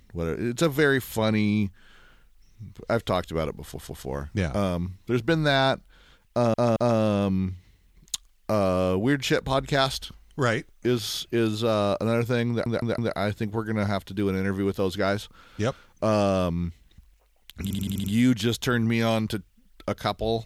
whatever. It's a very funny I've talked about it before. Yeah. Um there's been that um uh weird shit podcast. Right. Is is uh another thing that I think we're gonna have to do an interview with those guys. Yep. Um, you just turned me on to a couple